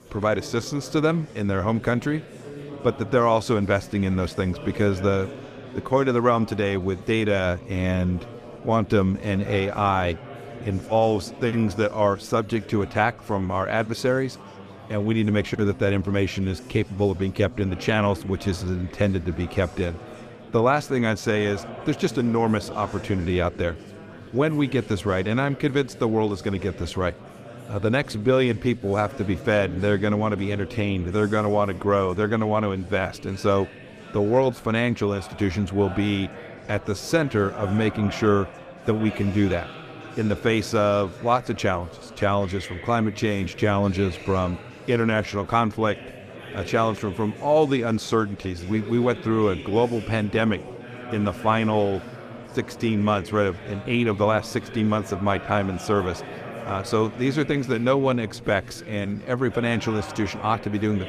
provide assistance to them in their home country, but that they're also investing in those things because the the coin of the realm today with data and quantum and AI. Involves things that are subject to attack from our adversaries. And we need to make sure that that information is capable of being kept in the channels, which is intended to be kept in. The last thing I'd say is there's just enormous opportunity out there. When we get this right, and I'm convinced the world is going to get this right, uh, the next billion people will have to be fed. And they're going to want to be entertained. They're going to want to grow. They're going to want to invest. And so the world's financial institutions will be at the center of making sure that we can do that. In the face of lots of challenges—challenges challenges from climate change, challenges from international conflict, a challenge from from all the uncertainties—we we went through a global pandemic in the final sixteen months, right? In eight of the last sixteen months of my time in service. Uh, so these are things that no one expects, and every financial institution ought to be doing the